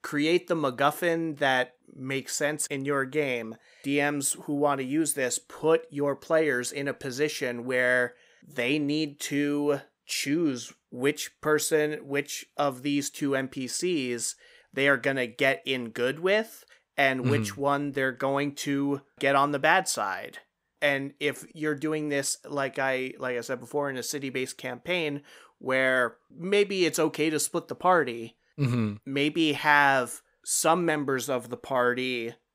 create the MacGuffin that makes sense in your game. DMs who want to use this put your players in a position where they need to choose which person, which of these two NPCs they are gonna get in good with and mm-hmm. which one they're going to get on the bad side. And if you're doing this like I like I said before in a city based campaign where maybe it's okay to split the party. Mm-hmm. Maybe have some members of the party